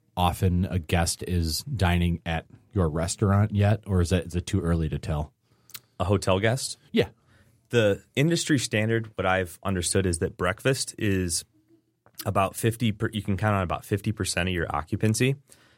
often a guest is dining at your restaurant yet, or is, that, is it too early to tell? A hotel guest, yeah. The industry standard, what I've understood is that breakfast is about fifty. Per, you can count on about fifty percent of your occupancy,